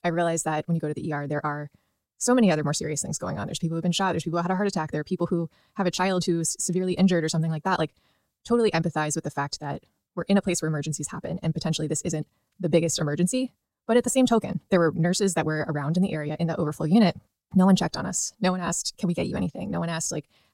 i realized that when you go to the er there are so many other more serious things going on there's people who have been shot there's people who had a heart attack there are people who have a child who's severely injured or something like that like totally empathize with the fact that we're in a place where emergencies happen and potentially this isn't the biggest emergency. But at the same token, there were nurses that were around in the area in the overflow unit. No one checked on us. No one asked, can we get you anything? No one asked, like,